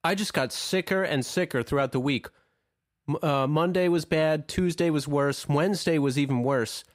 I just got sicker and sicker throughout the week. Uh, Monday was bad. Tuesday was worse. Wednesday was even worse.